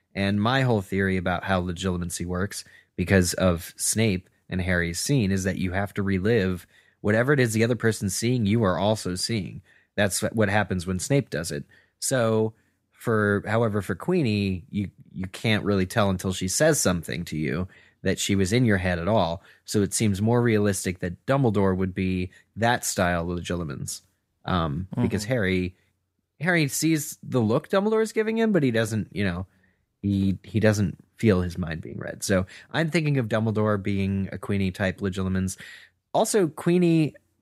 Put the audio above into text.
and my whole theory about how legitimacy works because of Snape and Harry's scene, is that you have to relive whatever it is the other person seeing, you are also seeing. That's what happens when Snape does it. So, for however for Queenie, you you can't really tell until she says something to you that she was in your head at all. So it seems more realistic that Dumbledore would be that style of gillimans, um, uh-huh. because Harry Harry sees the look Dumbledore is giving him, but he doesn't. You know, he he doesn't. Feel his mind being read. So I'm thinking of Dumbledore being a Queenie type Legilimens. Also